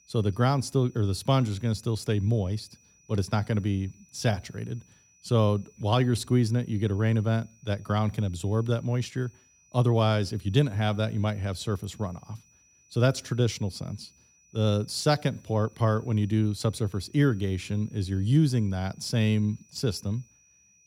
So the ground still, or the sponge is going to still stay moist, but it's not going to be saturated. So while you're squeezing it, you get a rain event that ground can absorb that moisture. Otherwise, if you didn't have that, you might have surface runoff. So that's traditional sense. The second part part when you do subsurface irrigation is you're using that same system.